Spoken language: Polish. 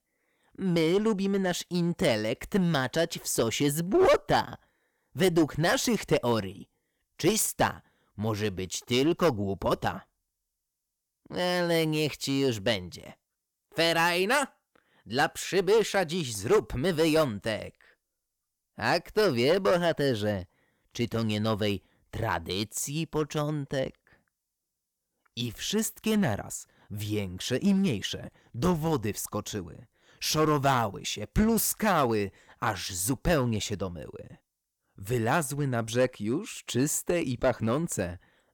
My lubimy nasz intelekt maczać w sosie z błota. Według naszych teorii czysta może być tylko głupota. Ale niech ci już będzie. Ferajna, dla przybysza dziś zróbmy wyjątek. A kto wie, bohaterze, czy to nie nowej tradycji początek? I wszystkie naraz, większe i mniejsze, do wody wskoczyły. Szorowały się, pluskały, aż zupełnie się domyły. Wylazły na brzeg już czyste i pachnące,